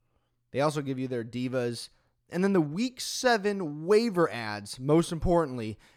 they also give you their divas and then the week seven waiver ads most importantly